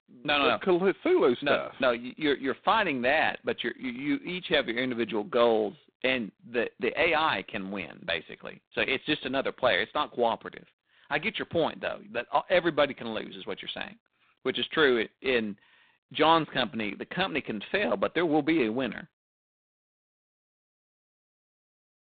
no no the no Cthulhu stuff. No, no, you're you're fighting that, but you you each have your individual goals, and the the AI can win basically. So it's just another player. It's not cooperative. I get your point though that everybody can lose is what you're saying, which is true. In John's company, the company can fail, but there will be a winner.